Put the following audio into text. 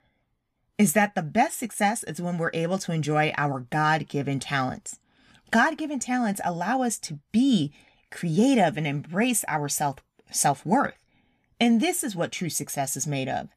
is that the best success is when we're able to enjoy our God given talents. God given talents allow us to be creative and embrace our self worth. And this is what true success is made of.